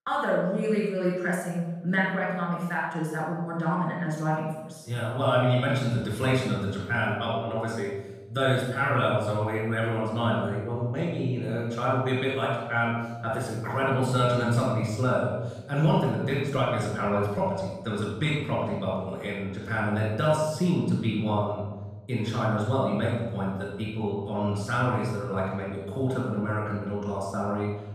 other really, really pressing macroeconomic factors that were more dominant as driving force yeah well i mean you mentioned the deflation of the japan bubble and obviously those parallels are in everyone's mind and i think well maybe you know china will be a bit like japan have this incredible surge and then suddenly slow and one thing that did strike me as a parallel is property there was a big property bubble in japan and there does seem to be one in china as well you make the point that people on salaries that are like maybe a quarter of an american middle class salary